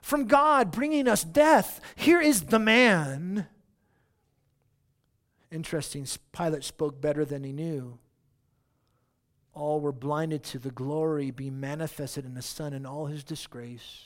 from God, bringing us death. Here is the man. Interesting. Pilate spoke better than he knew. All were blinded to the glory being manifested in the Son in all His disgrace,